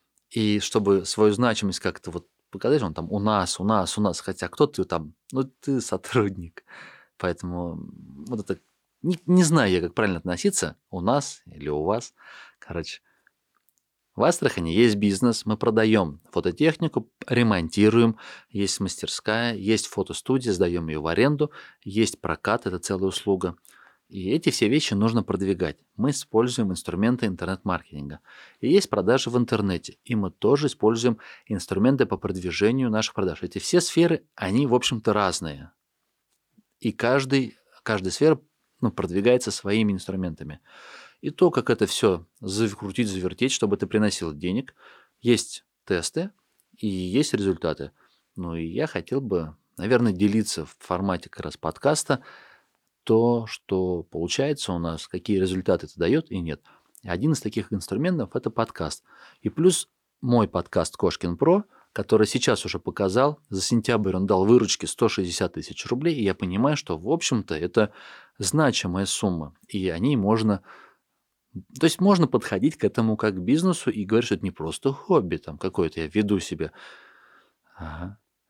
И чтобы свою значимость как-то вот. Показать, он там у нас, у нас, у нас, хотя кто-то там, ну ты сотрудник. Поэтому вот это не, не знаю я, как правильно относиться: у нас или у вас. Короче, в Астрахане есть бизнес, мы продаем фототехнику, ремонтируем, есть мастерская, есть фотостудия, сдаем ее в аренду, есть прокат это целая услуга. И эти все вещи нужно продвигать. Мы используем инструменты интернет-маркетинга. И есть продажи в интернете, и мы тоже используем инструменты по продвижению наших продаж. Эти все сферы, они, в общем-то, разные. И каждый, каждая сфера ну, продвигается своими инструментами. И то, как это все закрутить, завертеть, чтобы ты приносило денег, есть тесты и есть результаты. Ну, и я хотел бы, наверное, делиться в формате, как раз подкаста, то, что получается у нас, какие результаты это дает и нет. Один из таких инструментов – это подкаст. И плюс мой подкаст «Кошкин про», который сейчас уже показал, за сентябрь он дал выручки 160 тысяч рублей, и я понимаю, что, в общем-то, это значимая сумма, и о ней можно... То есть можно подходить к этому как к бизнесу и говорить, что это не просто хобби там какое-то, я веду себя.